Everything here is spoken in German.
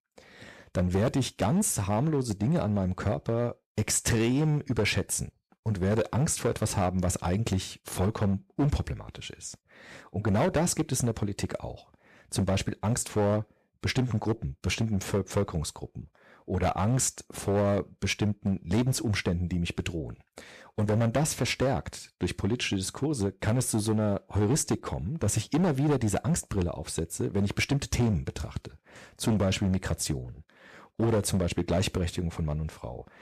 dann werde ich ganz harmlose Dinge an meinem Körper extrem überschätzen. Und werde Angst vor etwas haben, was eigentlich vollkommen unproblematisch ist. Und genau das gibt es in der Politik auch. Zum Beispiel Angst vor bestimmten Gruppen, bestimmten Bevölkerungsgruppen oder Angst vor bestimmten Lebensumständen, die mich bedrohen. Und wenn man das verstärkt durch politische Diskurse, kann es zu so einer Heuristik kommen, dass ich immer wieder diese Angstbrille aufsetze, wenn ich bestimmte Themen betrachte. Zum Beispiel Migration. Oder zum Beispiel Gleichberechtigung von Mann und Frau.